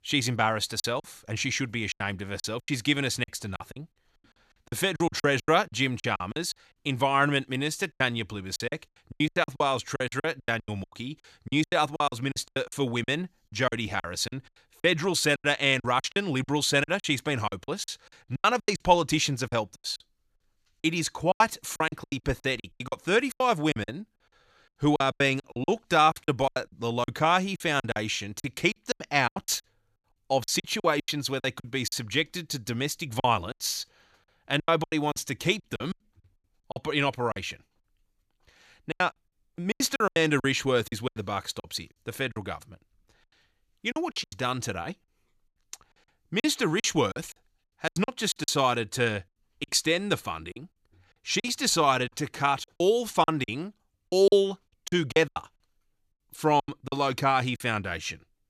She's embarrassed herself and she should be ashamed of herself. She's given us next to nothing. The federal treasurer, Jim Chalmers. Environment Minister, Tanya Plibersek. New South Wales treasurer, Daniel Mookie. New South Wales Minister for Women, Jodie Harrison. Federal Senator Anne Rushton, Liberal Senator, she's been hopeless. None of these politicians have helped us. It is quite frankly pathetic. You've got 35 women who are being looked after by the Lokahi Foundation to keep them out of situations where they could be subjected to domestic violence, and nobody wants to keep them in operation. Now, Minister Amanda Rishworth is where the buck stops here, the federal government. You know what she's done today? Minister Rishworth has not just decided to extend the funding. She's decided to cut all funding all together from the Lokahi Foundation.